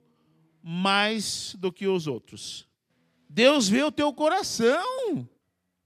Mais do que os outros. Deus vê o teu coração.